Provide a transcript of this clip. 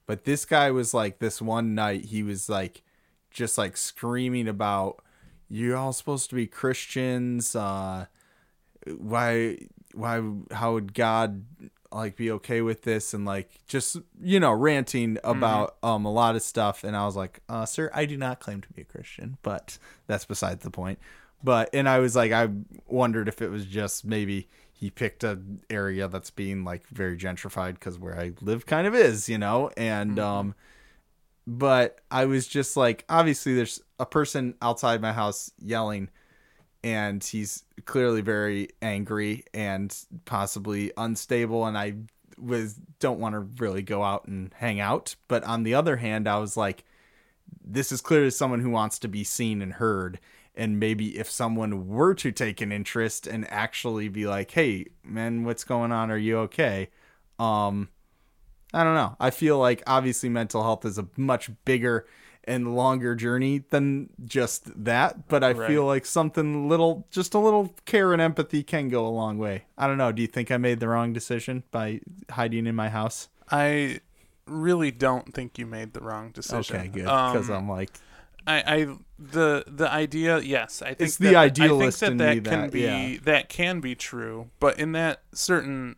but this guy was like this one night. He was like, just like screaming about, "You all supposed to be Christians. Uh, why? Why? How would God?" like be okay with this and like just you know ranting about mm. um a lot of stuff and i was like uh sir i do not claim to be a christian but that's besides the point but and i was like i wondered if it was just maybe he picked a area that's being like very gentrified because where i live kind of is you know and mm. um but i was just like obviously there's a person outside my house yelling and he's clearly very angry and possibly unstable and i was don't want to really go out and hang out but on the other hand i was like this is clearly someone who wants to be seen and heard and maybe if someone were to take an interest and actually be like hey man what's going on are you okay um i don't know i feel like obviously mental health is a much bigger and longer journey than just that but i right. feel like something little just a little care and empathy can go a long way i don't know do you think i made the wrong decision by hiding in my house i really don't think you made the wrong decision okay good because um, i'm like i i the the idea yes i think it's that, the idealist I think that in that me can that, be yeah. that can be true but in that certain